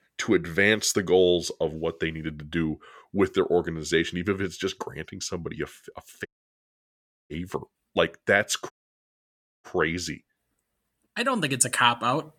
to advance the goals of what they needed to do with their organization, even if it's just granting somebody a, f- a favor. Like, that's crazy. I don't think it's a cop out.